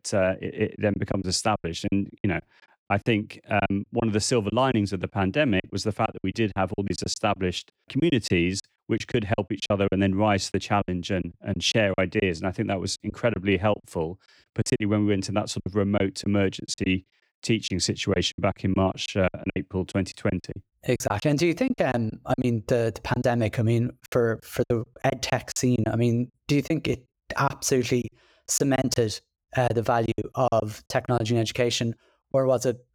uh, it, it then becomes established and you know i think um, one of the silver linings of the pandemic was the fact that we did have all these established communities which could help each other and then rise to the challenge and and share ideas and i think that was incredibly helpful particularly when we went into that sort of remote emergency teaching situation back in march uh, and april 2020 Exactly. And do you think, um, I mean, the the pandemic, I mean, for, for the ed tech scene, I mean, do you think it absolutely cemented uh, the value of technology and education? Or was it